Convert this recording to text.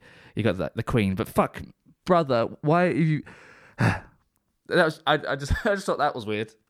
have got the, the Queen. But fuck, brother, why are you? that was, I I just I just thought that was weird